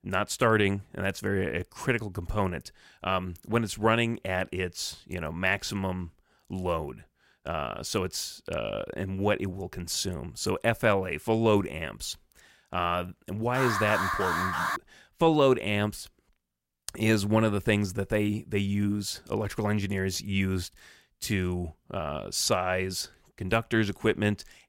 not starting, and that's very a critical component um, when it's running at its you know maximum load uh so it's uh and what it will consume so fla full load amps uh and why is that important full load amps is one of the things that they they use electrical engineers used to uh, size conductors equipment